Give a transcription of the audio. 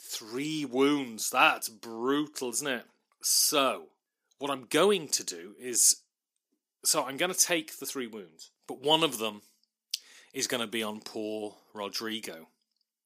three wounds. That's brutal, isn't it? So, what I'm going to do is. So, I'm going to take the three wounds, but one of them is going to be on poor Rodrigo.